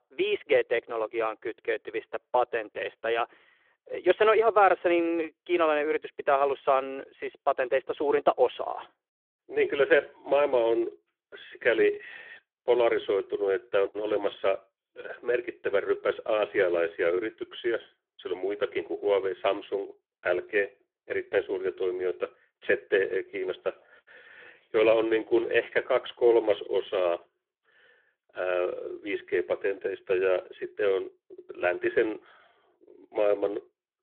5G-teknologiaan kytkeytyvistä patenteista. Ja jos se on ihan väärässä, niin kiinalainen yritys pitää halussaan siis patenteista suurinta osaa. Niin kyllä, se maailma on sikäli polarisoitunut, että on olemassa merkittävä rypäs Aasialaisia yrityksiä. Siellä on muitakin kuin Huawei, Samsung, LG, erittäin suuria toimijoita. ZTE-Kiinasta, joilla on niin kuin ehkä kaksi kolmasosaa 5G-patenteista, ja sitten on läntisen maailman